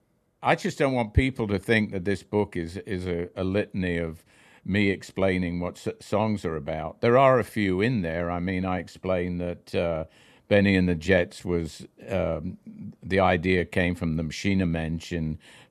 I just don't want people to think that this book is is a, a litany of me explaining what songs are about. There are a few in there. I mean, I explain that. Uh, Benny and the Jets was um, the idea came from the machine men in